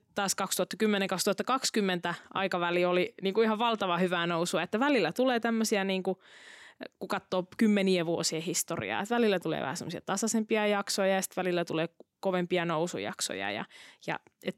taas 2010-2020 aikaväli oli niin kuin ihan valtava hyvää nousua, että välillä tulee tämmöisiä niin kuin, kun katsoo kymmeniä vuosien historiaa, että välillä tulee vähän semmoisia tasaisempia jaksoja ja sitten välillä tulee kovempia nousujaksoja ja, ja